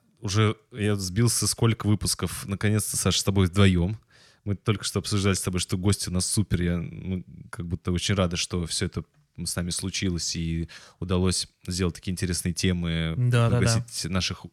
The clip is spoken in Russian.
Уже я сбился, сколько выпусков, наконец-то, Саша, с тобой вдвоем. Мы только что обсуждали с тобой, что гости у нас супер. Я мы как будто очень рада, что все это с нами случилось и удалось сделать такие интересные темы. Да, пригласить да, да, наших